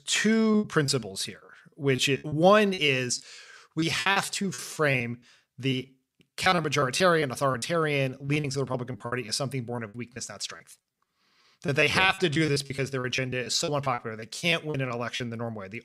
two principles here. Which it, one is we have to frame the counter-majoritarian, authoritarian leanings of the Republican Party as something born of weakness, not strength. That they yeah. have to do this because their agenda is so unpopular; they can't win an election the normal way. The